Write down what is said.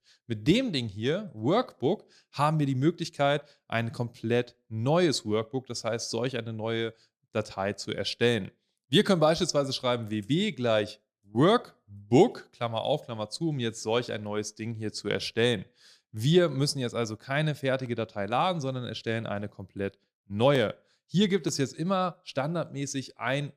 Mit dem Ding hier, Workbook, haben wir die Möglichkeit, ein komplett neues Workbook, das heißt solch eine neue... Datei zu erstellen. Wir können beispielsweise schreiben WB gleich Workbook, Klammer auf, Klammer zu, um jetzt solch ein neues Ding hier zu erstellen. Wir müssen jetzt also keine fertige Datei laden, sondern erstellen eine komplett neue. Hier gibt es jetzt immer standardmäßig ein